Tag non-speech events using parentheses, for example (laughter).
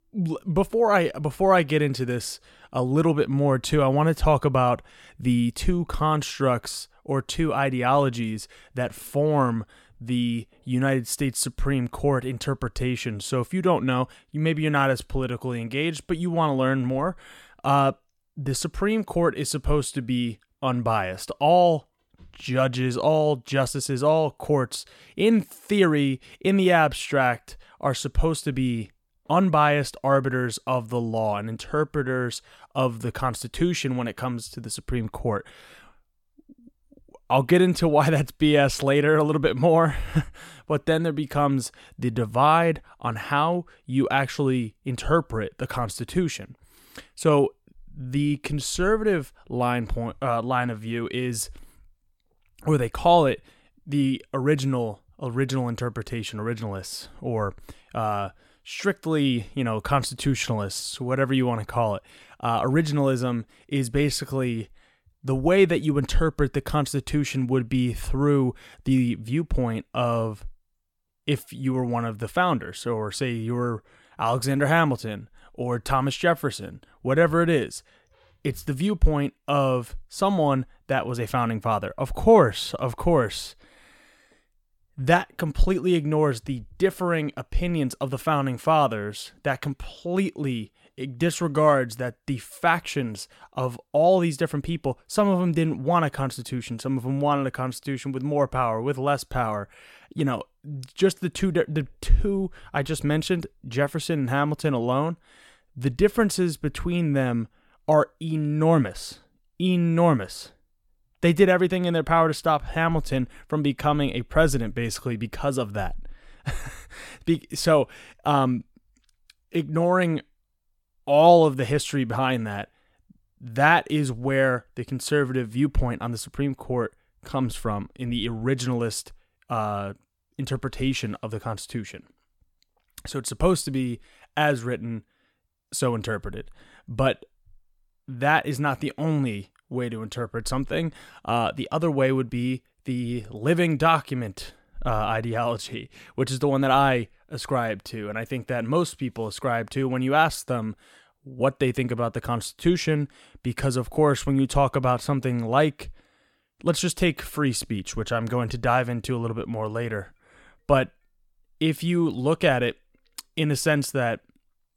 before I before I get into this a little bit more too, I want to talk about the two constructs or two ideologies that form the United States Supreme Court interpretation. So if you don't know, you maybe you're not as politically engaged, but you want to learn more. Uh, the Supreme Court is supposed to be unbiased. All judges, all justices, all courts, in theory, in the abstract, are supposed to be unbiased arbiters of the law and interpreters of the Constitution when it comes to the Supreme Court. I'll get into why that's BS later a little bit more, (laughs) but then there becomes the divide on how you actually interpret the Constitution. So, the conservative line, point, uh, line of view is, or they call it, the original, original interpretation originalists, or uh, strictly, you know, constitutionalists, whatever you want to call it. Uh, originalism is basically the way that you interpret the constitution would be through the viewpoint of if you were one of the founders, or say you were alexander hamilton or Thomas Jefferson whatever it is it's the viewpoint of someone that was a founding father of course of course that completely ignores the differing opinions of the founding fathers that completely disregards that the factions of all these different people some of them didn't want a constitution some of them wanted a constitution with more power with less power you know just the two the two i just mentioned Jefferson and Hamilton alone the differences between them are enormous. Enormous. They did everything in their power to stop Hamilton from becoming a president basically because of that. (laughs) so, um, ignoring all of the history behind that, that is where the conservative viewpoint on the Supreme Court comes from in the originalist uh, interpretation of the Constitution. So, it's supposed to be as written so interpreted but that is not the only way to interpret something uh, the other way would be the living document uh, ideology which is the one that i ascribe to and i think that most people ascribe to when you ask them what they think about the constitution because of course when you talk about something like let's just take free speech which i'm going to dive into a little bit more later but if you look at it in the sense that